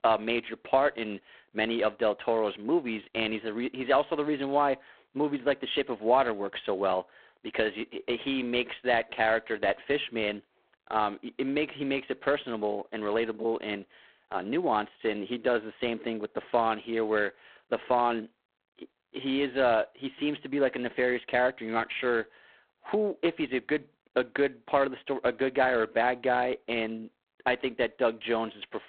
a major part in many of Del Toro's movies. And he's, the re- he's also the reason why movies like The Shape of Water work so well because he, he makes that character, that fish man. Um, it makes he makes it personable and relatable and uh, nuanced, and he does the same thing with the Fawn here, where the Fawn he is a he seems to be like a nefarious character. You aren't sure who if he's a good a good part of the story, a good guy or a bad guy. And I think that Doug Jones'